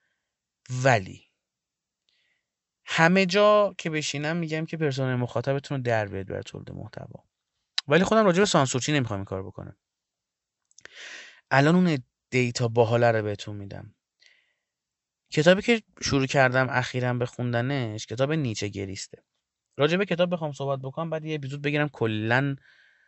ولی همه جا که بشینم میگم که پرسونای مخاطبتون رو در برات برای تولید محتوا ولی خودم راجع به سانسورچی نمیخوام کار بکنم الان اون دیتا باحال رو بهتون میدم کتابی که شروع کردم اخیرا به خوندنش کتاب نیچه گریسته راجع به کتاب بخوام صحبت بکنم بعد یه بیزود بگیرم کلا